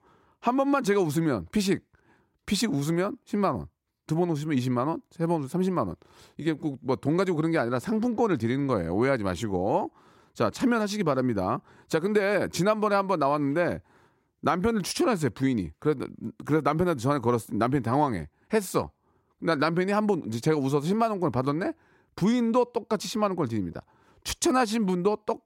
한 번만 제가 웃으면 피식 피식 웃으면 10만원 두번 웃으면 20만원 세번 웃으면 30만원 이게 꼭뭐돈 가지고 그런 게 아니라 상품권을 드리는 거예요 오해하지 마시고 자 참여하시기 바랍니다 자 근데 지난번에 한번 나왔는데 남편을 추천했어요 부인이 그래서, 그래서 남편한테 전화 걸었어 남편이 당황해 했어 남편이 한분 제가 웃어서 10만 원권을 받았네? 부인도 똑같이 10만 원권을 드립니다. 추천하신 분도